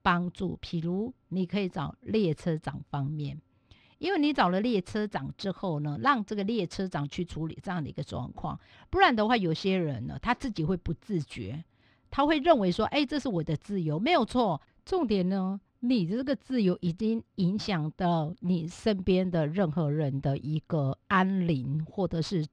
帮助。譬如，你可以找列车长方面，因为你找了列车长之后呢，让这个列车长去处理这样的一个状况。不然的话，有些人呢，他自己会不自觉，他会认为说：“哎，这是我的自由，没有错。”重点呢。你这个自由已经影响到你身边的任何人的一个安宁或者是